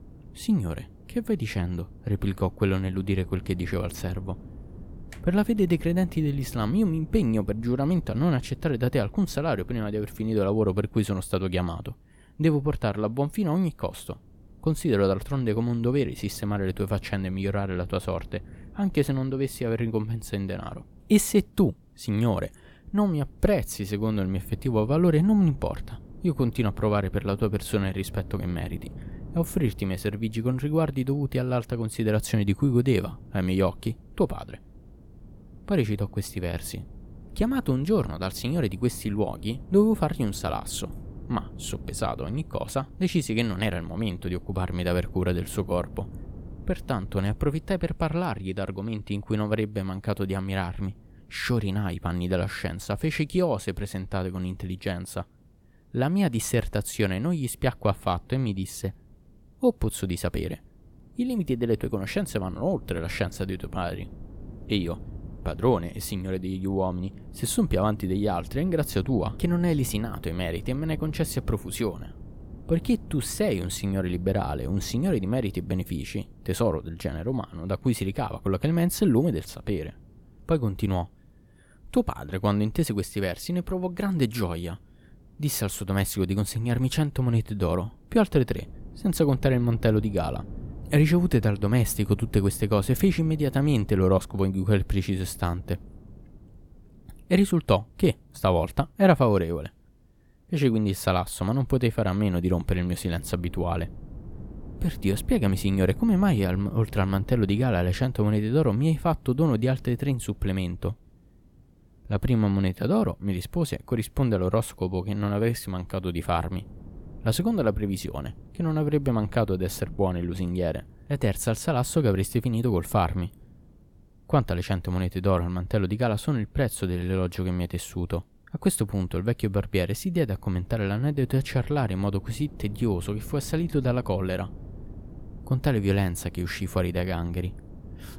Signore, che vai dicendo? Replicò quello nell'udire quel che diceva il servo. Per la fede dei credenti dell'Islam, io mi impegno per giuramento a non accettare da te alcun salario prima di aver finito il lavoro per cui sono stato chiamato, devo portarla a buon fine a ogni costo. Considero d'altronde come un dovere sistemare le tue faccende e migliorare la tua sorte, anche se non dovessi aver ricompensa in denaro. E se tu, Signore, non mi apprezzi secondo il mio effettivo valore, non mi importa. Io continuo a provare per la tua persona il rispetto che meriti, e a offrirti i miei servigi con riguardi dovuti all'alta considerazione di cui godeva, ai miei occhi, tuo padre. Poi recitò questi versi. Chiamato un giorno dal Signore di questi luoghi, dovevo fargli un salasso. Ma, soppesato ogni cosa, decisi che non era il momento di occuparmi d'aver cura del suo corpo. Pertanto ne approfittai per parlargli d'argomenti in cui non avrebbe mancato di ammirarmi. Sciorinai i panni della scienza, fece chiose presentate con intelligenza. La mia dissertazione non gli spiacco affatto e mi disse: Oh puzzo di sapere, i limiti delle tue conoscenze vanno oltre la scienza dei tuoi padri. E io, padrone e signore degli uomini, se sono più avanti degli altri, è in grazia tua, che non hai lesinato i meriti e me ne hai concessi a profusione. Poiché tu sei un signore liberale, un signore di meriti e benefici, tesoro del genere umano, da cui si ricava quello che è il mensa e lume del sapere. Poi continuò: Tuo padre, quando intese questi versi, ne provò grande gioia. Disse al suo domestico di consegnarmi cento monete d'oro, più altre tre, senza contare il mantello di gala. E ricevute dal domestico tutte queste cose, fece immediatamente l'oroscopo in quel preciso istante. E risultò che, stavolta, era favorevole. Fece quindi il salasso, ma non potei fare a meno di rompere il mio silenzio abituale. Per Dio, spiegami, signore, come mai al, oltre al mantello di gala e alle cento monete d'oro mi hai fatto dono di altre tre in supplemento? La prima moneta d'oro, mi rispose, corrisponde all'oroscopo che non avresti mancato di farmi. La seconda, alla previsione, che non avrebbe mancato ad essere buono il lusinghiere. La terza, al salasso che avresti finito col farmi. Quanto alle cento monete d'oro e al mantello di gala, sono il prezzo dell'elogio che mi hai tessuto. A questo punto il vecchio barbiere si diede a commentare l'aneddoto e a ciarlare in modo così tedioso che fu assalito dalla collera, con tale violenza che uscì fuori dai gangheri.